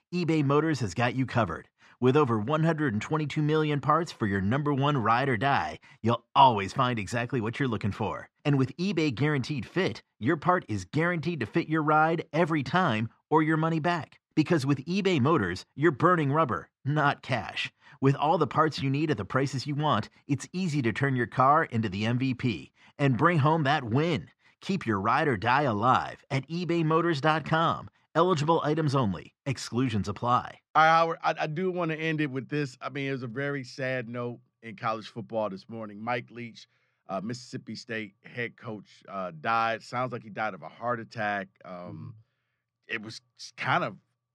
eBay Motors has got you covered. With over 122 million parts for your number one ride or die, you'll always find exactly what you're looking for. And with eBay Guaranteed Fit, your part is guaranteed to fit your ride every time or your money back. Because with eBay Motors, you're burning rubber, not cash. With all the parts you need at the prices you want, it's easy to turn your car into the MVP and bring home that win. Keep your ride or die alive at ebaymotors.com. Eligible items only. Exclusions apply. All right, Howard, I, I do want to end it with this. I mean, it was a very sad note in college football this morning. Mike Leach, uh, Mississippi State head coach, uh, died. Sounds like he died of a heart attack. Um, mm-hmm. It was kind of